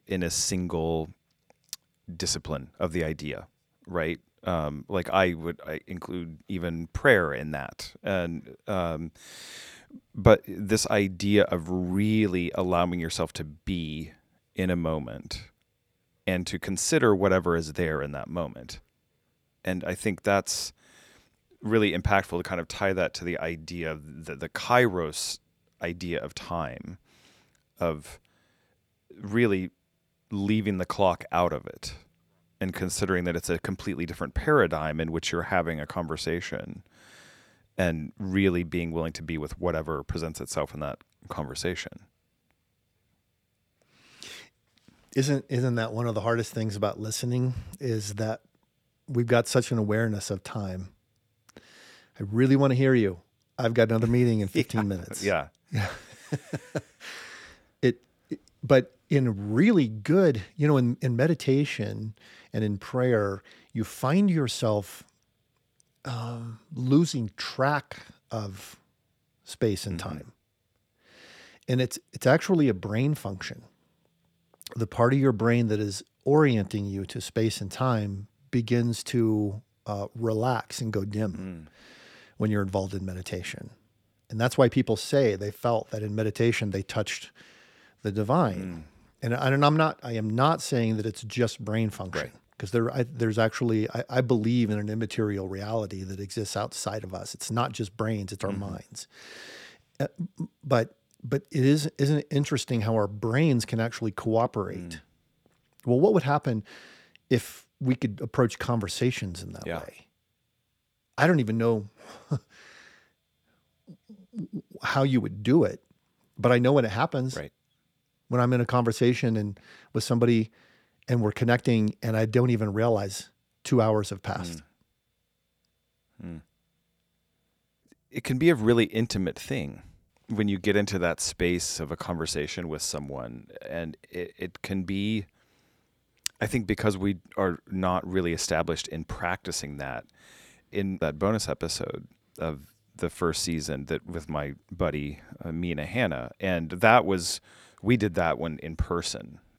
in a single discipline of the idea, right? Um, like I would I include even prayer in that, and. Um, but this idea of really allowing yourself to be in a moment and to consider whatever is there in that moment. And I think that's really impactful to kind of tie that to the idea of the, the Kairos idea of time, of really leaving the clock out of it and considering that it's a completely different paradigm in which you're having a conversation. And really being willing to be with whatever presents itself in that conversation. Isn't isn't that one of the hardest things about listening is that we've got such an awareness of time. I really want to hear you. I've got another meeting in 15 yeah. minutes. Yeah. it, it but in really good, you know, in, in meditation and in prayer, you find yourself um losing track of space and time mm-hmm. and it's it's actually a brain function the part of your brain that is orienting you to space and time begins to uh, relax and go dim mm-hmm. when you're involved in meditation and that's why people say they felt that in meditation they touched the divine mm-hmm. and, I, and I'm not I am not saying that it's just brain function. Right. Because there, I, there's actually, I, I believe in an immaterial reality that exists outside of us. It's not just brains; it's our mm-hmm. minds. Uh, but, but it is isn't it interesting how our brains can actually cooperate? Mm. Well, what would happen if we could approach conversations in that yeah. way? I don't even know how you would do it, but I know when it happens. Right. When I'm in a conversation and with somebody. And we're connecting, and I don't even realize two hours have passed. Mm. Mm. It can be a really intimate thing when you get into that space of a conversation with someone, and it, it can be. I think because we are not really established in practicing that in that bonus episode of the first season that with my buddy uh, me and Hannah, and that was we did that one in person.